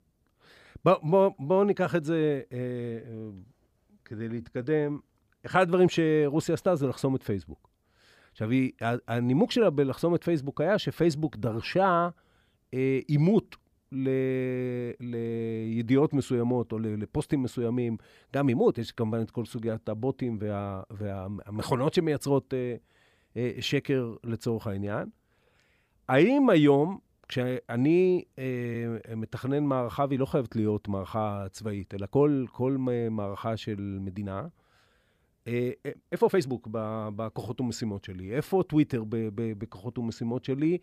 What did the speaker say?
בואו בוא, בוא ניקח את זה אה, אה, כדי להתקדם. אחד הדברים שרוסיה עשתה זה לחסום את פייסבוק. עכשיו, היא, הנימוק שלה בלחסום את פייסבוק היה שפייסבוק דרשה אה, אימות ל, לידיעות מסוימות או לפוסטים מסוימים. גם אימות, יש כמובן את כל סוגיית הבוטים וה, וה, והמכונות שמייצרות אה, אה, שקר לצורך העניין. האם היום, כשאני אה, מתכנן מערכה, והיא לא חייבת להיות מערכה צבאית, אלא כל, כל מערכה של מדינה, אה, אה, איפה פייסבוק בכוחות ומשימות שלי? איפה טוויטר בכוחות ומשימות שלי?